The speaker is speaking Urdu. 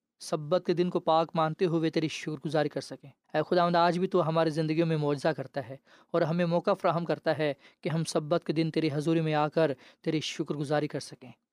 سبت کے دن کو پاک مانتے ہوئے تیری شکر گزاری کر سکیں اے خداوند آج بھی تو ہماری زندگیوں میں معاوضہ کرتا ہے اور ہمیں موقع فراہم کرتا ہے کہ ہم سبت کے دن تیری حضوری میں آ کر تیری شکر گزاری کر سکیں